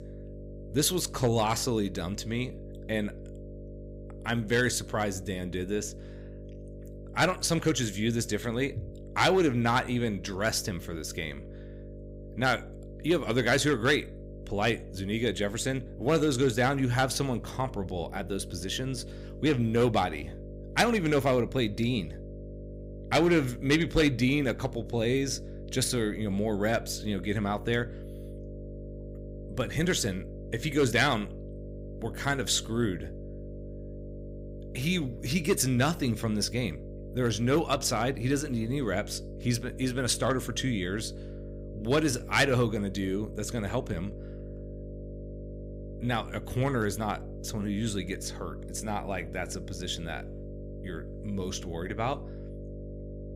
This was colossally dumb to me. And I'm very surprised Dan did this. I don't some coaches view this differently. I would have not even dressed him for this game. Now, you have other guys who are great. Polite, Zuniga, Jefferson, one of those goes down, you have someone comparable at those positions. We have nobody. I don't even know if I would have played Dean. I would have maybe played Dean a couple plays, just so you know, more reps, you know, get him out there. But Henderson, if he goes down, we're kind of screwed. He he gets nothing from this game. There's no upside. He doesn't need any reps. He's been he's been a starter for 2 years. What is Idaho going to do that's going to help him? Now, a corner is not someone who usually gets hurt. It's not like that's a position that you're most worried about.